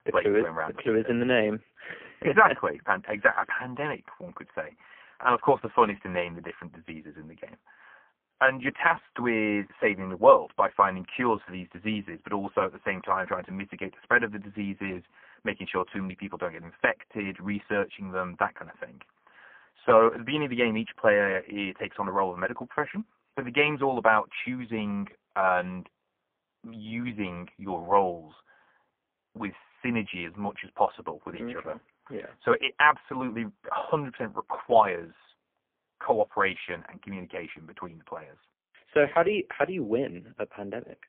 the clue, is, going around the clue is in the name. Exactly. Exactly. a pandemic, one could say. And of course, the fun is to name the different diseases in the game. And you're tasked with saving the world by finding cures for these diseases, but also at the same time trying to mitigate the spread of the diseases, making sure too many people don't get infected, researching them, that kind of thing. So at the beginning of the game, each player takes on a role of a medical profession. But so the game's all about choosing and using your roles with synergy as much as possible with each okay. other. Yeah. So it absolutely 100% requires cooperation and communication between the players. So how do, you, how do you win a pandemic?